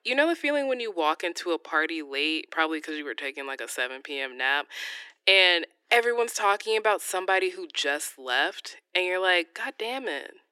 you know the feeling when you walk into a party late probably because you were taking like a 7 p.m nap and Everyone's talking about somebody who just left, and you're like, "God damn it!"